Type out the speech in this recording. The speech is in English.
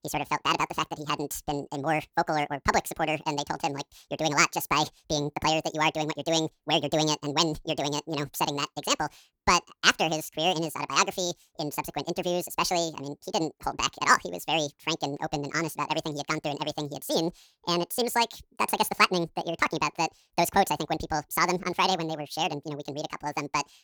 he sort of felt bad about the fact that he hadn't been a more vocal or, or public supporter. And they told him, like, you're doing a lot just by being the player that you are doing what you're doing, where you're doing it, and when you're doing it, you know, setting that example. But after his career in his autobiography, in subsequent interviews, especially, I mean, he didn't hold back at all. He was very frank and open and honest about everything he had gone through and everything he had seen. And it seems like that's, I guess, the flattening that you're talking about. That those quotes, I think, when people saw them on Friday when they were shared, and you know, we can read a couple of them, but